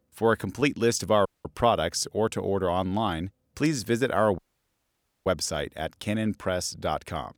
For a complete list of our products or to order online, please visit our website at canonpress.com.